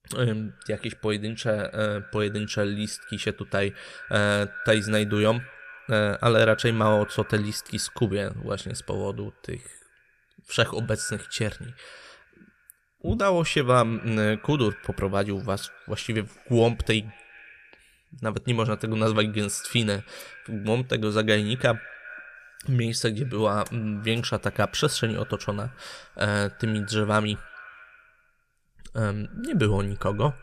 E, jakieś pojedyncze, e, pojedyncze listki się tutaj, e, tutaj znajdują. Ale raczej mało co te listki skubię, właśnie z powodu tych wszechobecnych cierni. Udało się Wam, Kudur poprowadził Was właściwie w głąb tej, nawet nie można tego nazwać gęstwinę, w głąb tego zagajnika. Miejsce, gdzie była większa taka przestrzeń otoczona tymi drzewami. Nie było nikogo.